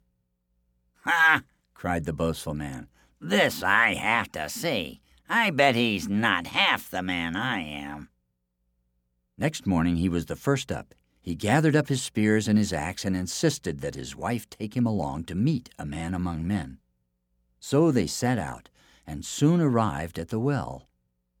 "Ha," cried the boastful man, "this I have to see. I bet he's not half the man I am." Next morning he was the first up. He gathered up his spears and his axe and insisted that his wife take him along to meet a man among men. So they set out and soon arrived at the well.